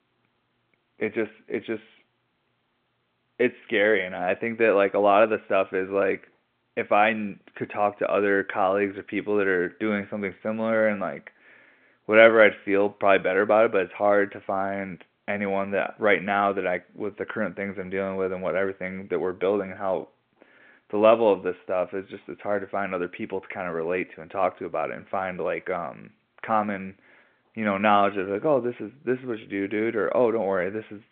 it just, it's just, it's scary. And I think that like a lot of the stuff is like if I could talk to other colleagues or people that are doing something similar and like, whatever, I'd feel probably better about it. But it's hard to find anyone that right now that I with the current things I'm dealing with and what everything that we're building and how the level of this stuff is just it's hard to find other people to kind of relate to and talk to about it and find like um, common you know knowledge of like oh this is this is what you do, dude, or oh don't worry this is